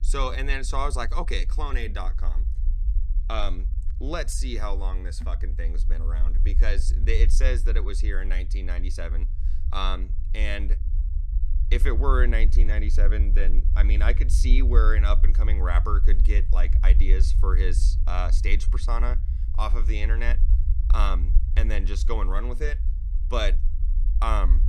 so and then so i was like okay cloneade.com um, let's see how long this fucking thing's been around because it says that it was here in 1997 um, and if it were in 1997, then I mean, I could see where an up and coming rapper could get like ideas for his, uh, stage persona off of the internet. Um, and then just go and run with it. But, um,